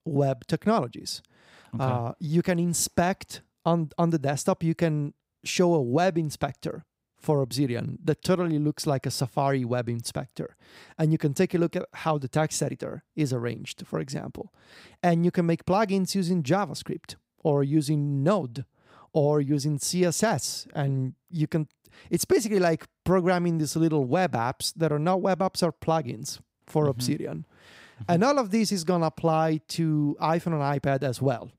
web technologies. Okay. Uh, you can inspect on, on the desktop, you can show a web inspector for obsidian that totally looks like a safari web inspector and you can take a look at how the text editor is arranged for example and you can make plugins using javascript or using node or using css and you can it's basically like programming these little web apps that are not web apps or plugins for mm-hmm. obsidian mm-hmm. and all of this is going to apply to iphone and ipad as well